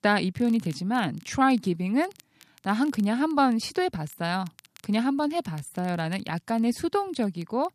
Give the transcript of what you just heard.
이 표현이 되지만 try giving은 나 그냥 한번 시도해 봤어요 그냥 한번 해봤어요라는 약간의 수동적이고